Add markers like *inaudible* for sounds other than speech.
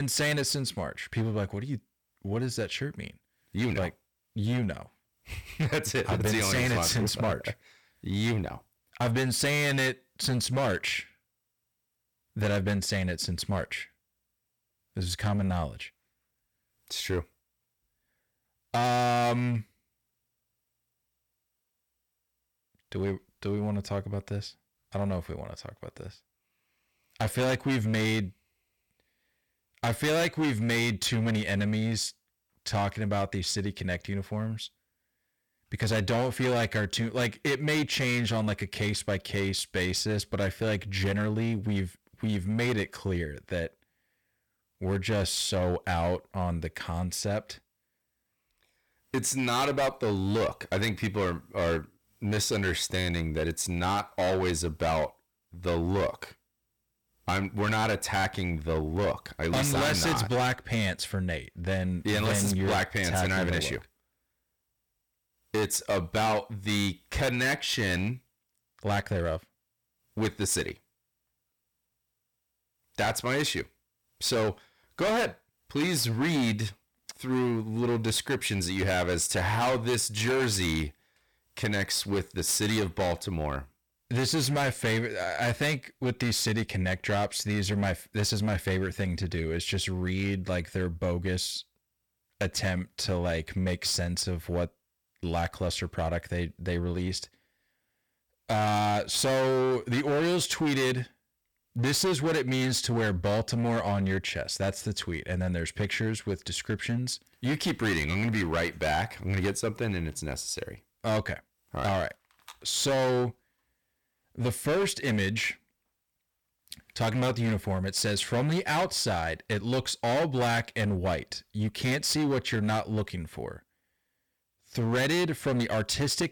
saying it since March. People be like, what do you what does that shirt mean? You know. Like, you know. *laughs* That's it. I've That's been the only saying it since March. That. you know. I've been saying it since March that I've been saying it since March. This is common knowledge. It's true. Um do we do we want to talk about this? I don't know if we want to talk about this. I feel like we've made I feel like we've made too many enemies talking about these city connect uniforms. Because I don't feel like our tune to- like it may change on like a case by case basis, but I feel like generally we've we've made it clear that we're just so out on the concept. It's not about the look. I think people are are misunderstanding that it's not always about the look. I'm we're not attacking the look. At least unless not. it's black pants for Nate, then Yeah, unless then it's you're black pants, then I have an issue it's about the connection lack thereof with the city that's my issue so go ahead please read through little descriptions that you have as to how this jersey connects with the city of baltimore this is my favorite i think with these city connect drops these are my this is my favorite thing to do is just read like their bogus attempt to like make sense of what lackluster product they they released uh so the Orioles tweeted this is what it means to wear Baltimore on your chest that's the tweet and then there's pictures with descriptions you keep reading I'm gonna be right back I'm gonna get something and it's necessary okay all right. all right so the first image talking about the uniform it says from the outside it looks all black and white you can't see what you're not looking for. Threaded from the artistic